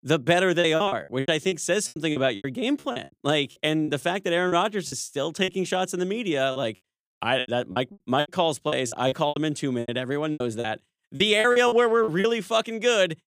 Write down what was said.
the better they are, which I think says something about your game plan. Like and the fact that Aaron Rodgers is still taking shots in the media, like I that Mike Mike calls plays, I call them in two minute. Everyone knows that. The area where we're really fucking good